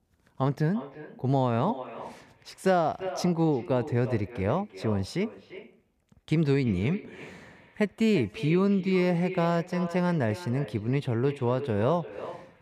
아무튼, 고마워요. 식사친구가 되어드릴게요. 지원씨. 김도희님 햇띠 비온 뒤에 해가 쨍쨍한 날씨는 기분이 절로 좋아져요.